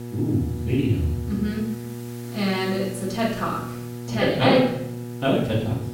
Ooh, a video. Mm-hmm. And it's a Ted Talk. Okay. Ted Ed. Like, I like Ted Talks.